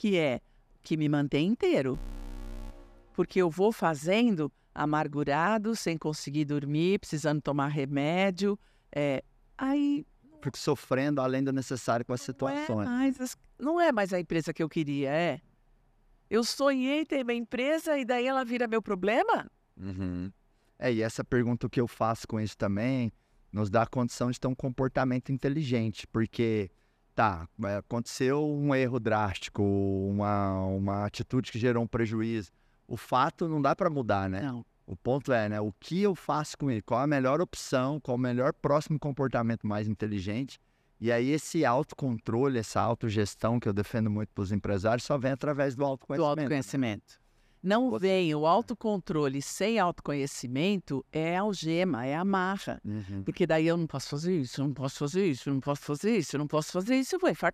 é que me mantém inteiro, porque eu vou fazendo amargurado, sem conseguir dormir, precisando tomar remédio, é, aí porque sofrendo além do necessário com Não as situações. É as... Não é mais a empresa que eu queria, é. Eu sonhei ter uma empresa e daí ela vira meu problema. Uhum. É e essa pergunta que eu faço com isso também. Nos dá a condição de ter um comportamento inteligente, porque tá, aconteceu um erro drástico, uma, uma atitude que gerou um prejuízo. O fato não dá para mudar, né? Não. O ponto é: né, o que eu faço com ele? Qual a melhor opção? Qual o melhor próximo comportamento mais inteligente? E aí, esse autocontrole, essa autogestão que eu defendo muito para os empresários só vem através do autoconhecimento. Do autoconhecimento. Não Você. vem o autocontrole sem autoconhecimento, é algema, é amarra. Uhum. Porque daí eu não posso fazer isso, não posso fazer isso, não posso fazer isso, eu não posso fazer isso, eu vou